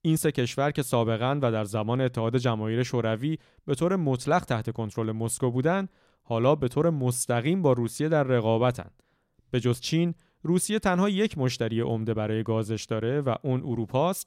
این سه کشور که سابقا و در زمان اتحاد جماهیر شوروی به طور مطلق تحت کنترل مسکو بودند حالا به طور مستقیم با روسیه در رقابتن. به جز چین روسیه تنها یک مشتری عمده برای گازش داره و اون